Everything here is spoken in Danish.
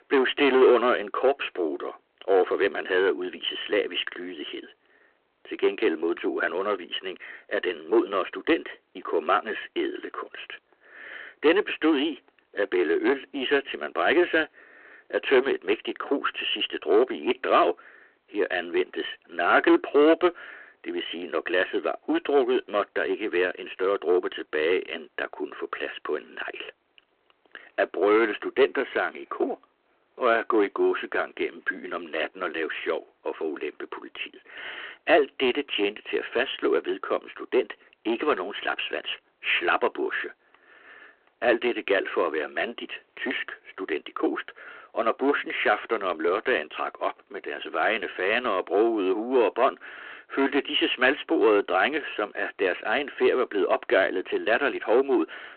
blev stillet under en korpsbruder, over for hvem han havde at udvise slavisk lydighed. Til gengæld modtog han undervisning af den modnere student i Kormangets edle kunst. Denne bestod i at bælle øl i sig, til man brækkede sig, at tømme et mægtigt krus til sidste dråbe i et drag, her anvendtes nagelprobe, det vil sige, at når glasset var uddrukket, måtte der ikke være en større dråbe tilbage, end der kunne få plads på en negl at brøle studentersang i kor og at gå i gåsegang gennem byen om natten og lave sjov og få ulempe politiet. Alt dette tjente til at fastslå, at vedkommende student ikke var nogen slapsvans slapperbusche. Alt dette galt for at være mandigt, tysk, studentikost, og når shafterne om lørdagen trak op med deres vejende faner og broede huer og bånd, følte disse smalsporede drenge, som af deres egen færd var blevet opgejlet til latterligt hovmod,